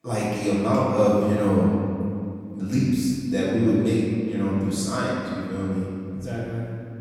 like, the amount of, you know, leaps that we would make, you know, through science, you feel me? Exactly.